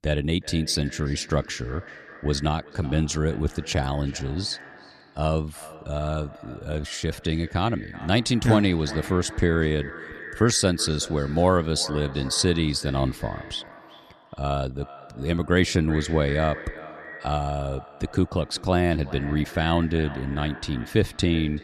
that an 18th century structure was not commensurate with the challenges of uh, a shifting economy. 1920 yeah. was the first period, first census, where more of us lived in cities than on farms. Uh, the, the immigration was way up. Uh, the Ku Klux Klan had been refounded in